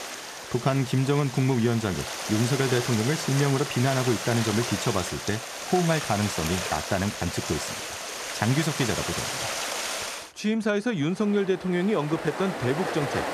북한 김정은 국무위원장이 윤석열 대통령을 실명으로 비난하고 있다는 점을 비춰봤을 때 호응할 가능성이 낮다는 관측도 있습니다. 장규석 기자가 보도합니다. 취임사에서 윤석열 대통령이 언급했던 대북 정책,